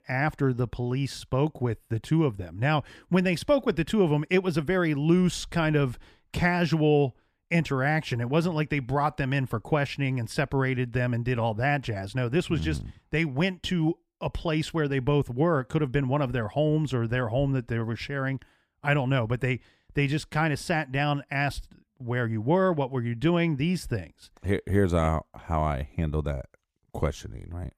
after the police spoke with the two of them now when they spoke with the two of them it was a very loose kind of casual Interaction. It wasn't like they brought them in for questioning and separated them and did all that jazz. No, this was mm. just they went to a place where they both were. It could have been one of their homes or their home that they were sharing. I don't know, but they they just kind of sat down, and asked where you were, what were you doing, these things. Here, here's how how I handle that questioning, right?